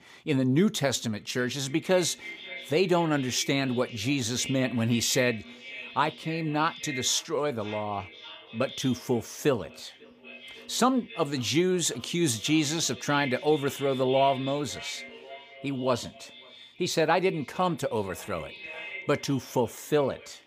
in the New Testament church is because. They don't understand what Jesus meant when he said, I came not to destroy the law, but to fulfill it. Some of the Jews accused Jesus of trying to overthrow the law of Moses. He wasn't. He said, I didn't come to overthrow it, but to fulfill it.